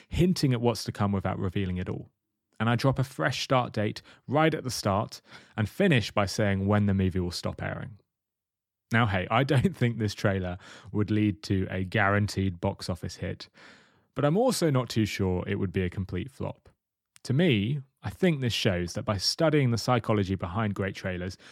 hinting at what's to come without revealing it all. And I drop a fresh start date right at the start and finish by saying when the movie will stop airing. Now, hey, I don't think this trailer would lead to a guaranteed box office hit, but I'm also not too sure it would be a complete flop. To me, I think this shows that by studying the psychology behind great trailers,